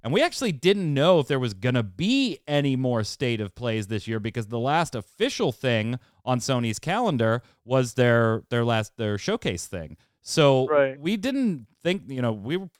and we actually didn't know if there was gonna be any more State of Plays this year because the last official thing on Sony's calendar was their their last their showcase thing. So right. we didn't think, you know, we